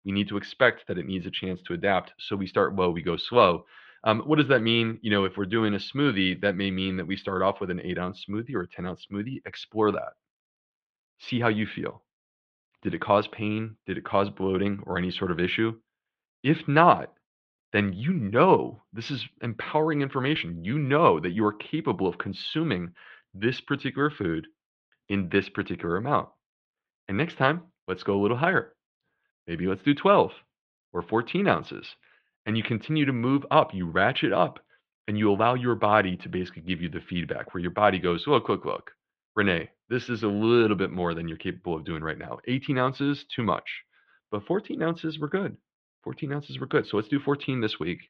we need to expect that it needs a chance to adapt. So we start low, we go slow. Um, what does that mean? You know, if we're doing a smoothie, that may mean that we start off with an eight ounce smoothie or a 10 ounce smoothie. Explore that. See how you feel. Did it cause pain? Did it cause bloating or any sort of issue? If not, then you know this is empowering information. You know that you are capable of consuming this particular food in this particular amount. And next time, let's go a little higher. Maybe let's do 12 or 14 ounces. And you continue to move up, you ratchet up, and you allow your body to basically give you the feedback where your body goes, Look, look, look, Renee, this is a little bit more than you're capable of doing right now. 18 ounces, too much, but 14 ounces were good. Fourteen ounces were good, so let's do fourteen this week,